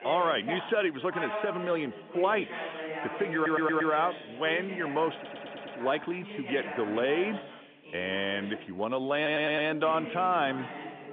All right. New study was looking at 7 million flights to figure out when you're most likely to get delayed. And if you want to land on time,